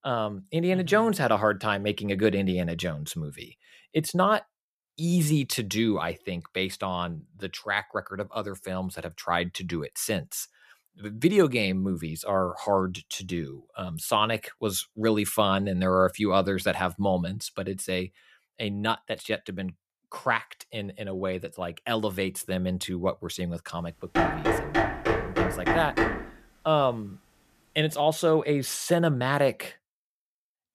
Um, Indiana mm-hmm. Jones had a hard time making a good Indiana Jones movie. It's not easy to do, I think, based on the track record of other films that have tried to do it since video game movies are hard to do. Um, Sonic was really fun and there are a few others that have moments, but it's a a nut that's yet to been cracked in in a way that like elevates them into what we're seeing with comic book movies and and things like that um and it's also a cinematic